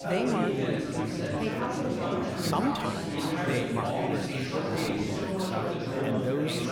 they mark where you can put a hyphen. In. Sometimes they mark where uh, the syllable breaks are. And those